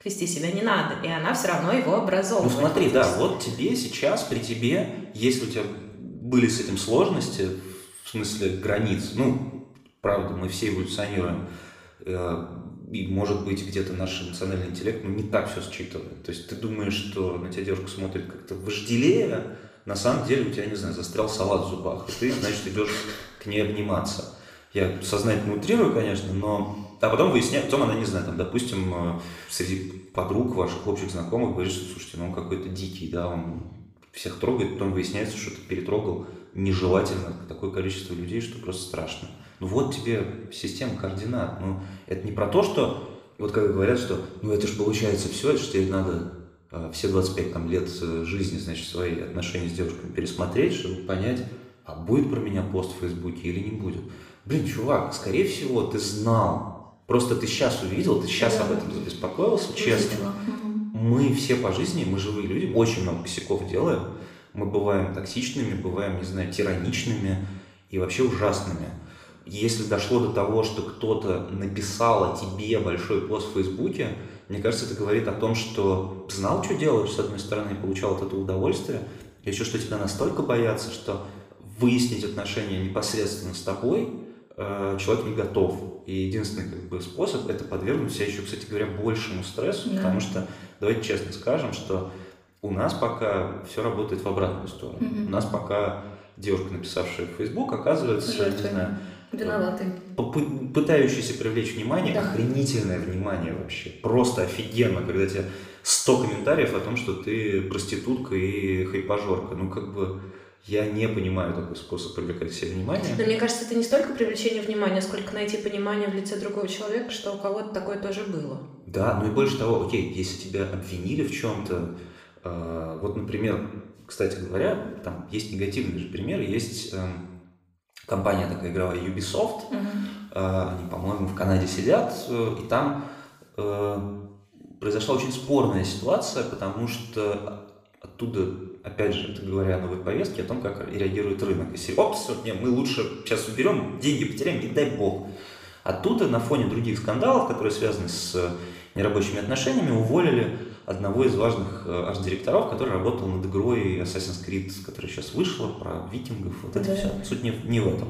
вести себя не надо, и она все равно его образовывает. Ну, смотри, фактически. да, вот тебе сейчас, при тебе, если у тебя были с этим сложности, в смысле, границ, ну, правда, мы все эволюционируем. И, может быть, где-то наш эмоциональный интеллект, ну, не так все считывает. То есть, ты думаешь, что на тебя девушка смотрит как-то вожделее на самом деле у тебя, не знаю, застрял салат в зубах, и ты, значит, идешь к ней обниматься. Я сознательно утрирую, конечно, но... А потом выясняю, потом она, не знаю, там, допустим, среди подруг ваших, общих знакомых, говорит, что, слушайте, ну он какой-то дикий, да, он всех трогает, потом выясняется, что ты перетрогал нежелательно такое количество людей, что просто страшно. Ну вот тебе система координат. Ну это не про то, что... Вот как говорят, что ну это же получается все, это же тебе надо все 25 там, лет жизни, значит, свои отношения с девушками пересмотреть, чтобы понять, а будет про меня пост в Фейсбуке или не будет. Блин, чувак, скорее всего, ты знал. Просто ты сейчас увидел, ты сейчас да. об этом забеспокоился, Вышитила. честно. Угу. Мы все по жизни, мы живые люди, мы очень много косяков делаем. Мы бываем токсичными, бываем, не знаю, тираничными и вообще ужасными. Если дошло до того, что кто-то написал о тебе большой пост в Фейсбуке, мне кажется, это говорит о том, что знал, что делаешь, с одной стороны, и получал от этого удовольствие, еще что тебя настолько боятся, что выяснить отношения непосредственно с тобой э, человек не готов. И единственный как бы, способ — это подвергнуть себя еще, кстати говоря, большему стрессу, да. потому что, давайте честно скажем, что у нас пока все работает в обратную сторону. Mm-hmm. У нас пока Девушка, написавшая в Facebook, оказывается, Жертвой. не знаю, виноватый. Пытающийся привлечь внимание, да. охренительное внимание вообще. Просто офигенно, когда тебе 100 комментариев о том, что ты проститутка и хайпожорка. Ну, как бы, я не понимаю такой способ привлекать все внимание. Но мне кажется, это не столько привлечение внимания, сколько найти понимание в лице другого человека, что у кого-то такое тоже было. Да, ну и больше того, окей, если тебя обвинили в чем-то, э, вот, например... Кстати говоря, там есть негативные же примеры: есть э, компания, такая игровая Ubisoft. Uh-huh. Э, они, по-моему, в Канаде сидят, э, и там э, произошла очень спорная ситуация, потому что оттуда, опять же, это говоря о новой повестке, о том, как реагирует рынок. И, Оп, все, мы лучше сейчас уберем, деньги потеряем, не дай бог. Оттуда, на фоне других скандалов, которые связаны с нерабочими отношениями, уволили одного из важных арт-директоров, который работал над игрой Assassin's Creed, которая сейчас вышла про викингов. Вот да. это все. Суть не в этом.